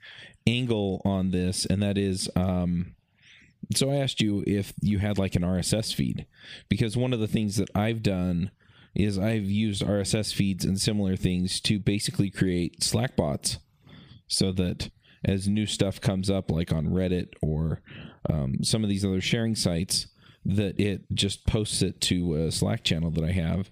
angle on this and that is um so I asked you if you had like an RSS feed, because one of the things that I've done is I've used RSS feeds and similar things to basically create Slack bots, so that as new stuff comes up, like on Reddit or um, some of these other sharing sites, that it just posts it to a Slack channel that I have,